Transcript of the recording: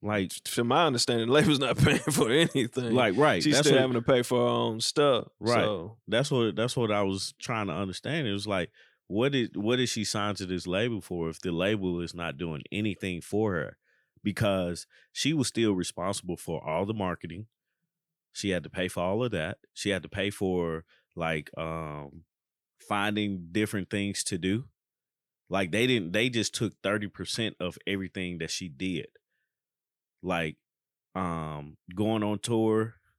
like, to my understanding, the label's not paying for anything. Like, right. She's that's still what, having to pay for her own stuff. Right. So. that's what That's what I was trying to understand. It was like, what did, what did she sign to this label for if the label is not doing anything for her? Because she was still responsible for all the marketing. She had to pay for all of that. She had to pay for like um finding different things to do. Like they didn't, they just took 30% of everything that she did. Like um going on tour,